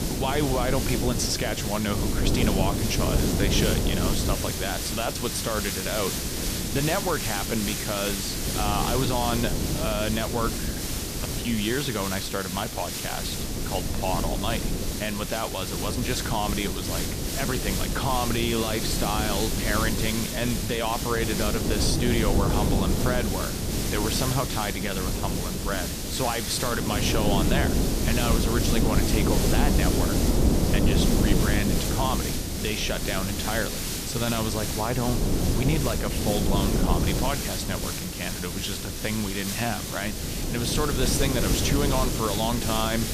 But why, why don't people in Saskatchewan know who Christina Walkinshaw is? They should, you know, stuff like that. So that's what started it out. The network happened because uh, I was on a network. A few years ago, when I started my podcast called Pod Almighty, and what that was, it wasn't just comedy, it was like everything like comedy, lifestyle, parenting. And they operated out of this studio where Humble and Fred were, they were somehow tied together with Humble and Fred. So I started my show on there. And I was originally going to take over that network and just rebrand it to comedy. They shut down entirely. So then I was like, why don't We need like a full blown comedy podcast network in Canada. It was just a thing we didn't have, right? And it was sort of this thing that I was chewing on for a long time.